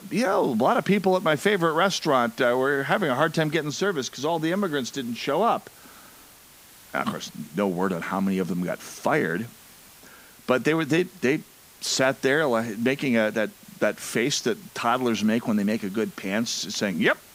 yeah, know, a lot of people at my favorite restaurant uh, were having a hard time getting service because all the immigrants didn't show up. And of course, no word on how many of them got fired, but they were, they, they sat there like, making a, that, that face that toddlers make when they make a good pants, saying, Yep,